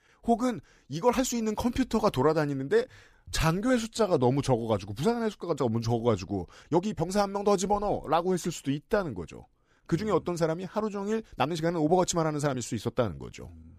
혹은 이걸 할수 있는 컴퓨터가 돌아다니는데 장교의 숫자가 너무 적어가지고 부산의 숫자가 너무 적어가지고 여기 병사 한명더 집어넣어라고 했을 수도 있다는 거죠 그중에 어떤 사람이 하루 종일 남는 시간을 오버같치 말하는 사람일 수 있었다는 거죠